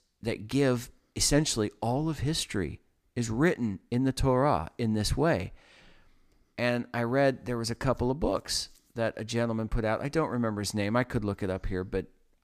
that give essentially all of history. Is written in the Torah in this way. And I read there was a couple of books that a gentleman put out. I don't remember his name. I could look it up here, but